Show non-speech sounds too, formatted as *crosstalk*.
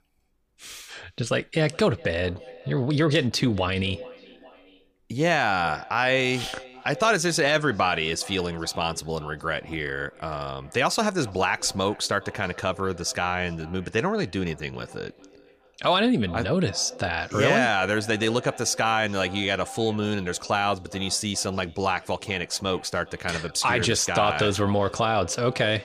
*laughs* just like yeah go to bed you're, you're getting too whiny. Yeah i I thought it's just everybody is feeling responsible and regret here. Um They also have this black smoke start to kind of cover the sky and the moon, but they don't really do anything with it. Oh, I didn't even I, notice that. Really? Yeah, there's they, they look up the sky and they're like you got a full moon and there's clouds, but then you see some like black volcanic smoke start to kind of obscure. I just the sky. thought those were more clouds. Okay.